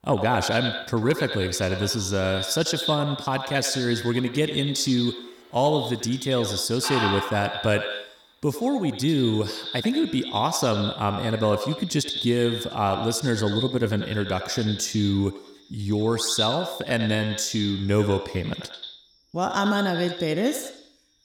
Oh, gosh. I'm terrifically excited. This is such a fun podcast series. We're going to get into all of the details associated with that. But Before we do, I think it would be awesome, um, Annabelle, if you could just give uh, listeners a little bit of an introduction to yourself and then to Novo Payment. Well, I'm Annabelle Perez,